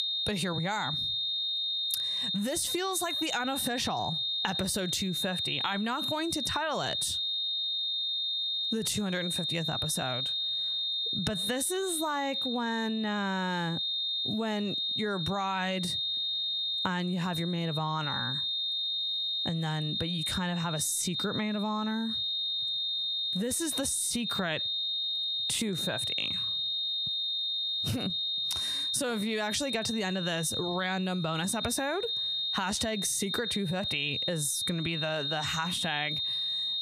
but here we are this feels like the unofficial episode two fifty. I'm not going to title it the two hundred fiftieth episode, but this is like when uh, when you're a bride and you have your maid of honor, and then but you kind of have a secret maid of honor. This is the secret two fifty. So if you actually get to the end of this random bonus episode, hashtag secret two hundred and fifty is going to be the the hashtag